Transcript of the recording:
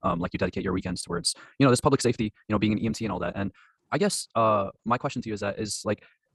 Um, like you dedicate your weekends towards, you know, this public safety, you know, being an EMT and all that. And I guess uh, my question to you is that is like,